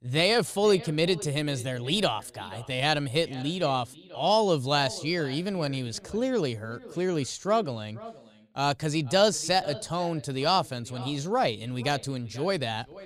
They have fully committed to him as their leadoff guy. They had him hit leadoff all of last year, even when he was clearly hurt, clearly struggling, because uh, he does set a tone to the offense when he's right. And we got to enjoy that